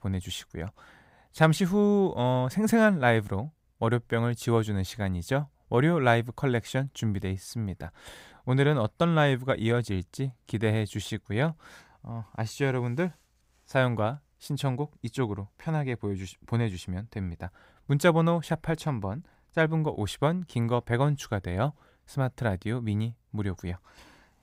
잠시 후 어, 생생한 라이브로 월요병을 지워주는 시간이죠 월요 라이브 컬렉션 준비되어 있습니다 오늘은 어떤 라이브가 이어질지 기대해 주시고요 어, 아시죠 여러분들? 사연과 신청곡 이쪽으로 편하게 보여주시, 보내주시면 됩니다. 문자 번호 샷 8000번, 짧은 거 50원, 긴거 100원 추가되어 스마트 라디오 미니 무료고요.